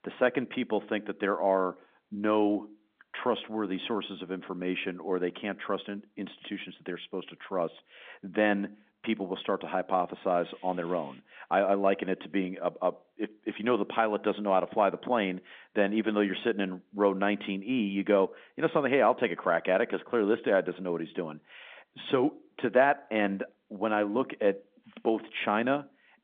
The second people think that there are no trustworthy sources of information or they can't trust in institutions that they're supposed to trust then people will start to hypothesize on their own. I, I liken it to being a, a if, if you know the pilot doesn't know how to fly the plane then even though you're sitting in row 19E you go you know something hey I'll take a crack at it cuz clearly this guy doesn't know what he's doing. So to that end when I look at both China